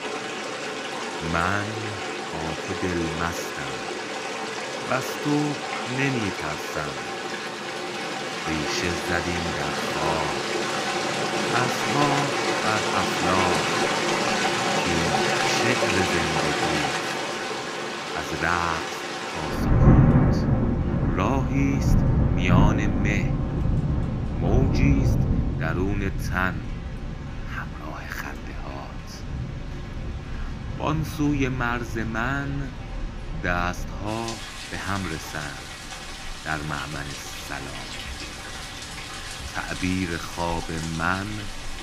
من با تو دل مستم و از تو نمی ترسم. ریشه زدیم در خاک دستها بر افلاک کین شعر زندگی است از رقص تا سکوت راهی است میان مه موجی است درون تن همراه خندهات وان سوی مرز من دستها به هم رسند در معمن سلام تعبیر خواب من